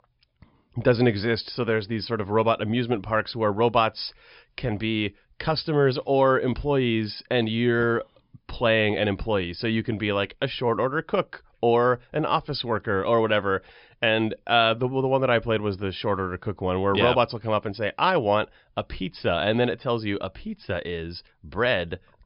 doesn't exist. So there's these sort of robot amusement parks where robots can be customers or employees, and you're Playing an employee, so you can be like a short order cook or an office worker or whatever. And uh, the the one that I played was the short order cook one where robots will come up and say, I want a pizza, and then it tells you a pizza is bread,